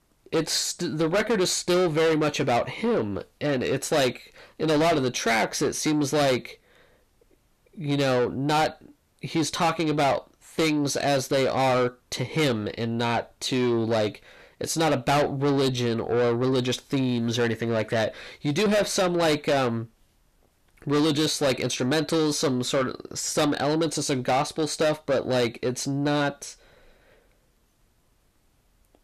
It's. The record is still very much about him. And it's like. In a lot of the tracks, it seems like. You know, not. He's talking about things as they are to him and not to like. It's not about religion or religious themes or anything like that. You do have some like um religious like instrumentals, some sort of some elements of some gospel stuff, but like it's not